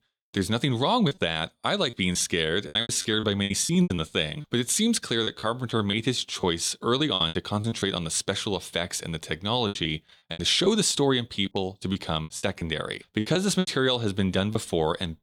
There's nothing wrong with that. I like being scared, and I was scared by many scenes in The Thing. But it seems clear that Carpenter made his choice early on to concentrate on the special effects and the technology, and to show the story and people to become secondary. Because this material has been done before and